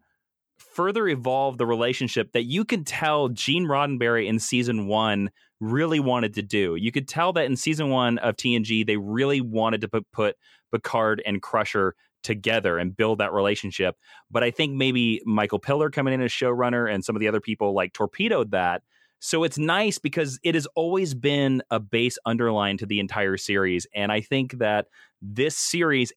Further evolve the relationship that you can tell Gene Roddenberry in season one really wanted to do. You could tell that in season one of TNG, they really wanted to put, put Picard and Crusher together and build that relationship. But I think maybe Michael Piller coming in as showrunner and some of the other people like torpedoed that. So it's nice because it has always been a base underline to the entire series. And I think that this series